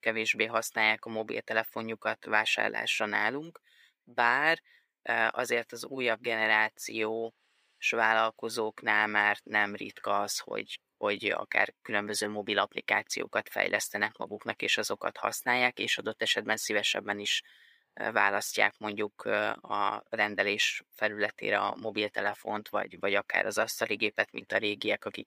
kevésbé használják a mobiltelefonjukat vásárlásra nálunk, bár azért az újabb generáció vállalkozóknál már nem ritka az, hogy, hogy akár különböző mobil fejlesztenek maguknak, és azokat használják, és adott esetben szívesebben is választják mondjuk a rendelés felületére a mobiltelefont, vagy, vagy akár az asztali gépet, mint a régiek,